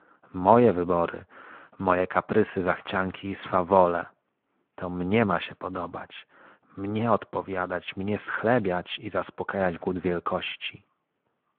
moje wybory, moje kaprysy zachcianki i swawole. To mnie ma się podobać. Mnie odpowiadać, mnie schlebiać i zaspokajać głód wielkości.